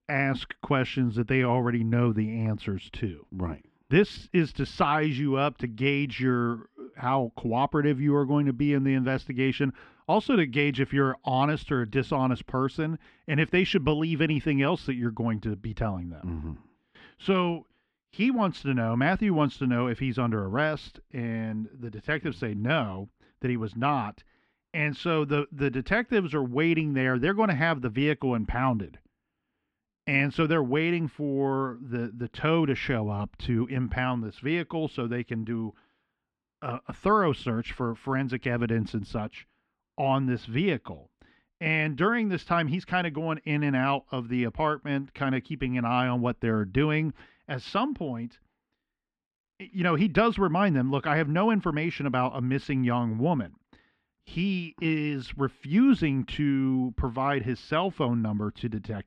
ask questions that they already know the answers to. Right. This is to size you up to gauge your how cooperative you are going to be in the investigation. Also, to gauge if you're an honest or a dishonest person and if they should believe anything else that you're going to be telling them. Mm-hmm. So, he wants to know, Matthew wants to know if he's under arrest, and the detectives say no, that he was not. And so, the, the detectives are waiting there. They're going to have the vehicle impounded. And so, they're waiting for the, the tow to show up to impound this vehicle so they can do a, a thorough search for forensic evidence and such. On this vehicle. And during this time, he's kind of going in and out of the apartment, kind of keeping an eye on what they're doing. At some point, you know, he does remind them look, I have no information about a missing young woman. He is refusing to provide his cell phone number to